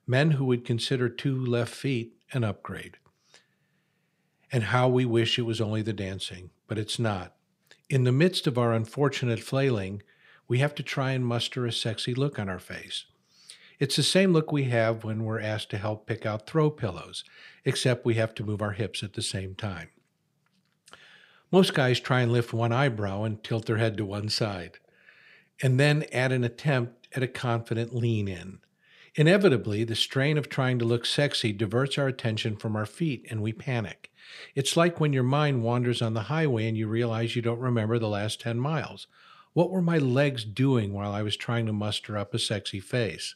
men who would consider two left feet an upgrade and how we wish it was only the dancing but it's not in the midst of our unfortunate flailing we have to try and muster a sexy look on our face. It's the same look we have when we're asked to help pick out throw pillows, except we have to move our hips at the same time. Most guys try and lift one eyebrow and tilt their head to one side, and then add an attempt at a confident lean in. Inevitably, the strain of trying to look sexy diverts our attention from our feet, and we panic. It's like when your mind wanders on the highway and you realize you don't remember the last 10 miles. What were my legs doing while I was trying to muster up a sexy face?